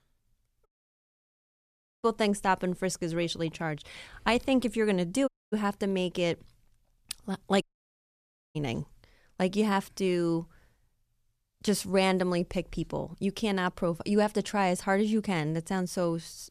people think stop and frisk is racially charged. I think if you're going to do you have to make it. Like screening. Like, you have to just randomly pick people. You cannot profile. You have to try as hard as you can. That sounds so